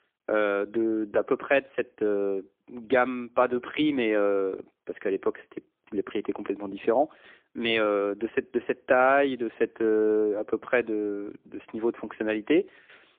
euh, d'à peu près de cette euh, gamme, pas de prix, mais euh, parce qu'à l'époque c'était les prix étaient complètement différents, mais euh, de cette de cette taille, de cette euh, à peu près de de ce niveau de fonctionnalité